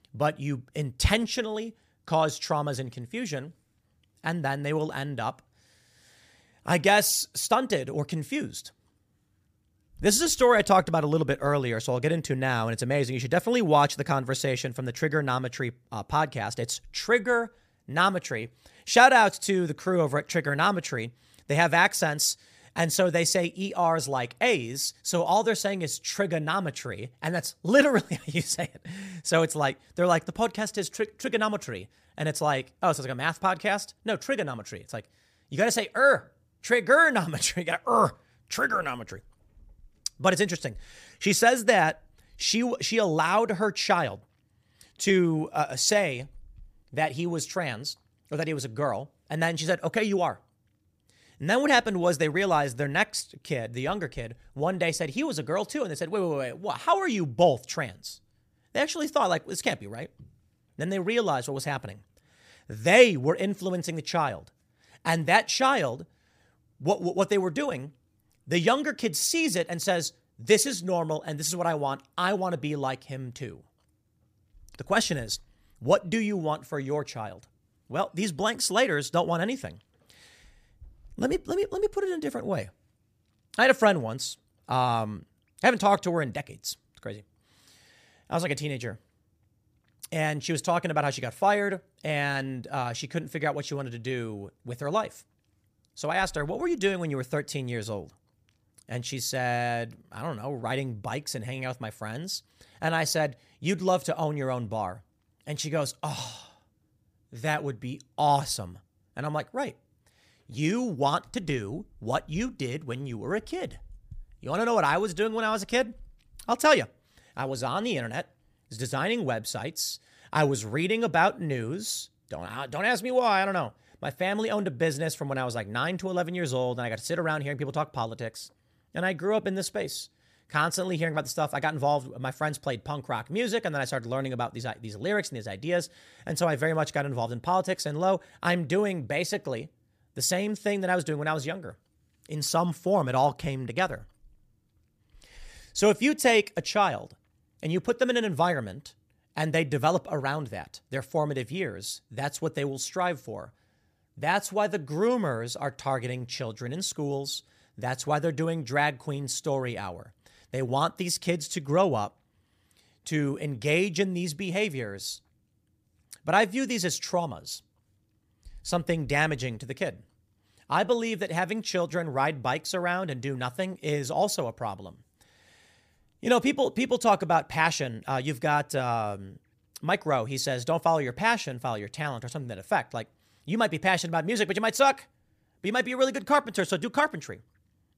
but you intentionally cause traumas and confusion, and then they will end up. I guess, stunted or confused. This is a story I talked about a little bit earlier, so I'll get into now. And it's amazing. You should definitely watch the conversation from the Trigonometry uh, podcast. It's Trigonometry. Shout out to the crew over at Trigonometry. They have accents. And so they say ERs like A's. So all they're saying is Trigonometry. And that's literally how you say it. So it's like, they're like, the podcast is tri- Trigonometry. And it's like, oh, so it's like a math podcast? No, Trigonometry. It's like, you got to say err. Triggerometry, trigonometry uh, but it's interesting. She says that she she allowed her child to uh, say that he was trans or that he was a girl, and then she said, "Okay, you are." And then what happened was they realized their next kid, the younger kid, one day said he was a girl too, and they said, "Wait, wait, wait, wait. What? how are you both trans?" They actually thought like this can't be right. Then they realized what was happening. They were influencing the child, and that child. What, what they were doing, the younger kid sees it and says, This is normal and this is what I want. I want to be like him too. The question is, what do you want for your child? Well, these blank slaters don't want anything. Let me let me let me put it in a different way. I had a friend once. Um, I haven't talked to her in decades. It's crazy. I was like a teenager. And she was talking about how she got fired and uh, she couldn't figure out what she wanted to do with her life. So I asked her, what were you doing when you were 13 years old? And she said, I don't know, riding bikes and hanging out with my friends. And I said, you'd love to own your own bar. And she goes, oh, that would be awesome. And I'm like, right. You want to do what you did when you were a kid. You want to know what I was doing when I was a kid? I'll tell you. I was on the internet, designing websites, I was reading about news. Don't, don't ask me why, I don't know. My family owned a business from when I was like nine to 11 years old, and I got to sit around hearing people talk politics. And I grew up in this space, constantly hearing about the stuff. I got involved, my friends played punk rock music, and then I started learning about these, these lyrics and these ideas. And so I very much got involved in politics. And lo, I'm doing basically the same thing that I was doing when I was younger. In some form, it all came together. So if you take a child and you put them in an environment and they develop around that, their formative years, that's what they will strive for. That's why the groomers are targeting children in schools. That's why they're doing drag queen story hour. They want these kids to grow up, to engage in these behaviors. But I view these as traumas, something damaging to the kid. I believe that having children ride bikes around and do nothing is also a problem. You know, people people talk about passion. Uh, you've got um, Mike Rowe. He says, "Don't follow your passion. Follow your talent or something that effect. like." You might be passionate about music, but you might suck. But you might be a really good carpenter, so do carpentry.